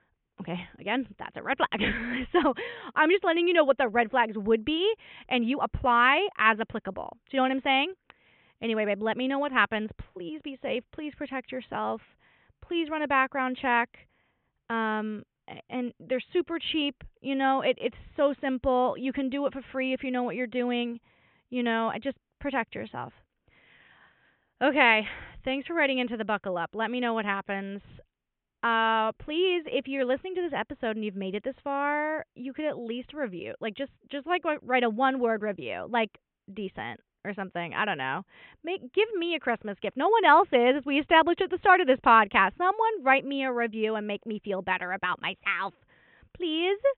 Okay, again, that's a red flag. so I'm just letting you know what the red flags would be and you apply as applicable. Do you know what I'm saying? Anyway, babe, let me know what happens. Please be safe. Please protect yourself. Please run a background check. Um and they're super cheap, you know, it, it's so simple. You can do it for free if you know what you're doing. You know, I just protect yourself. Okay, thanks for writing into the buckle up. Let me know what happens. Uh, please, if you're listening to this episode and you've made it this far, you could at least review, like just just like write a one word review, like decent or something. I don't know. Make give me a Christmas gift. No one else is, as we established at the start of this podcast. Someone write me a review and make me feel better about myself, please,